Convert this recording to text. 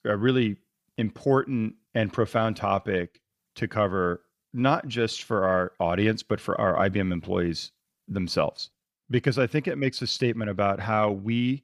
a really important and profound topic to cover not just for our audience but for our IBM employees themselves because i think it makes a statement about how we